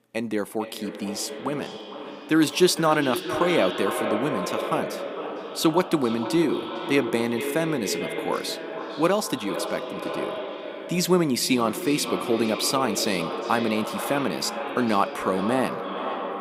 and therefore keep these women. There is just not enough prey out there for the women to hunt. So, what do women do? They abandon feminism, of course. What else did you expect them to do? These women you see on Facebook holding up signs saying, I'm an anti feminist, are not pro men.